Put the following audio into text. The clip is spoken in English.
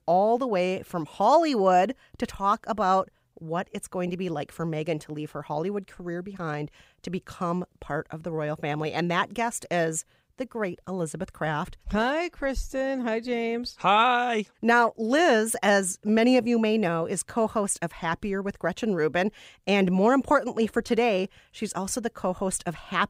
all the way from Hollywood to talk about what it's going to be like for Megan to leave her Hollywood career behind to become part of the royal family and that guest is the great Elizabeth Craft. Hi, Kristen. Hi, James. Hi. Now, Liz, as many of you may know, is co host of Happier with Gretchen Rubin. And more importantly for today, she's also the co host of